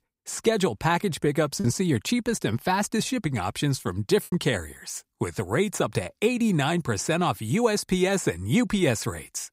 Schedule package pickups and see your cheapest and fastest shipping options from different carriers with rates up to 89% off USPS and UPS rates.